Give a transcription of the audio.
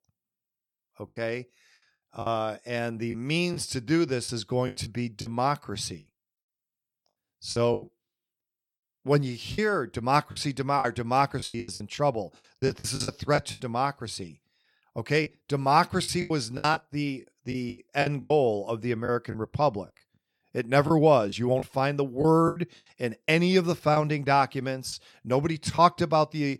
okay uh, and the means to do this is going to be democracy. So when you hear democracy, dem- or democracy is in trouble, that this is a threat to democracy, okay? Democracy was not the the end goal of the American Republic, it never was. You won't find the word in any of the founding documents. Nobody talked about the